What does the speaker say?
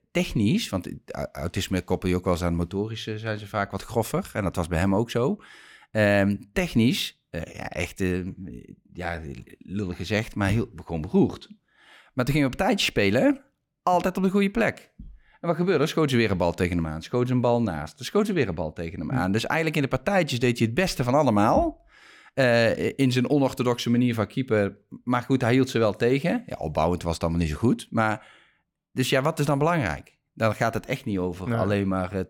technisch, want uh, autisme koppel je ook wel eens aan motorische, zijn ze vaak wat groffer. En dat was bij hem ook zo. Um, technisch, uh, ja, echt uh, ja, lullig gezegd, maar begon beroerd. Maar toen gingen we partijtjes spelen, altijd op de goede plek. En wat gebeurde? Schoot ze weer een bal tegen hem aan. Schoot ze een bal naast. Dus schoot ze weer een bal tegen hem aan. Ja. Dus eigenlijk in de partijtjes deed je het beste van allemaal. Uh, in zijn onorthodoxe manier van keeper. Maar goed, hij hield ze wel tegen. Ja, opbouwend was het allemaal niet zo goed. Maar, dus ja, wat is dan belangrijk? Dan gaat het echt niet over ja. alleen maar.